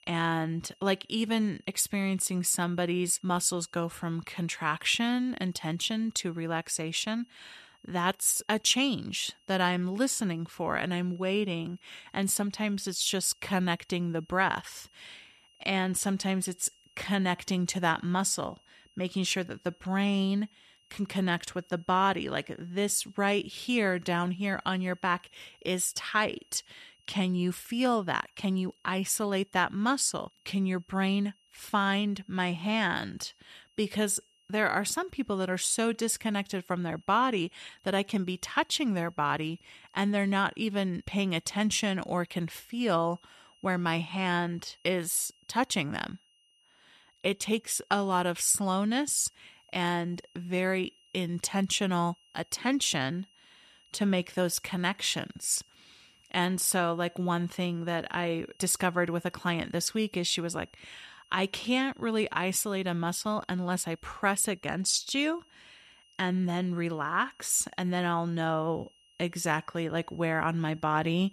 And like, even experiencing somebody's muscles go from contraction and tension to relaxation, that's a change that I'm listening for and I'm waiting. And sometimes it's just connecting the breath, and sometimes it's Connecting to that muscle, making sure that the brain can connect with the body. Like this right here, down here on your back is tight. Can you feel that? Can you isolate that muscle? Can your brain find my hand? Because there are some people that are so disconnected from their body that I can be touching their body and they're not even paying attention or can feel where my hand is touching them it takes a lot of slowness and very intentional attention to make those connections and so like one thing that i discovered with a client this week is she was like i can't really isolate a muscle unless i press against you and then relax and then i'll know exactly like where on my body